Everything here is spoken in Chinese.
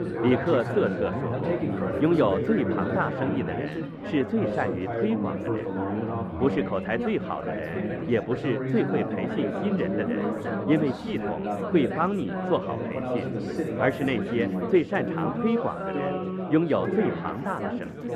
里克·瑟特说过。拥有最庞大生意的人，是最善于推广的人，不是口才最好的人，也不是最会培训新人的人，因为系统会帮你做好培训，而是那些最擅长推广的人拥有最庞大的生意